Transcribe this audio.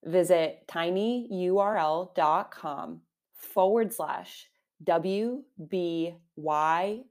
Visit tinyurl.com forward slash